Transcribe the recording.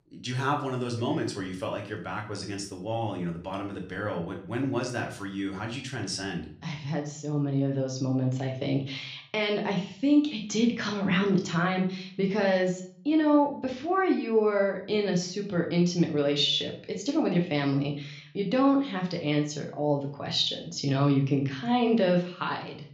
Do you have one of those moments where you felt like your back was against the wall, you know, the bottom of the barrel? What, when was that for you? How did you transcend? I've had so many of those moments, I think. And I think it did come around the time because. You know, before you're in a super intimate relationship, it's different with your family. You don't have to answer all the questions, you know, you can kind of hide